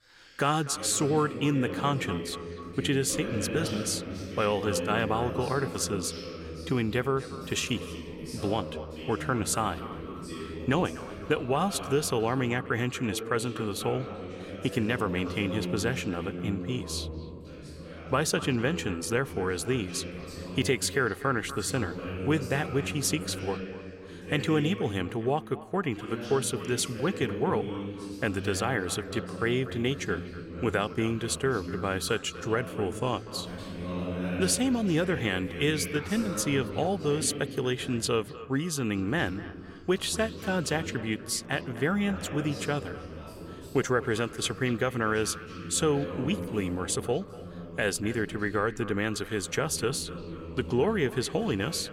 God's sword in the conscience, which it is Satan's business, by all his diabolical artifices, to endeavor to sheath, blunt, or turn aside, knowing that whilst this alarming apprehension is present to the soul, he can never maintain his possession of it in peace. By such inventions, therefore, as these, he takes care to furnish the sinner with that which he seeks for. And to enable him to walk according to the course of this wicked world and the desires of depraved nature without being disturbed by such dreadful thoughts. The same, on the other hand, is the tendency of all those speculations of reasoning men which set God's attributes at variance with each other, which represent the supreme governor as so weakly merciful as neither to regard the demands of his justice, the glory of his holiness,